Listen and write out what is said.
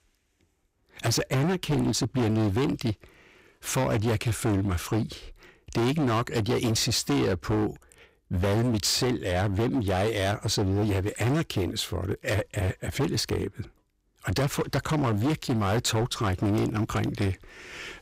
Altså anerkendelse bliver nødvendig, for at jeg kan føle mig fri. Det er ikke nok, at jeg insisterer på, hvad mit selv er, hvem jeg er og så videre. Jeg vil anerkendes for det af, af, af fællesskabet. Og der, får, der kommer virkelig meget togtrækning ind omkring det,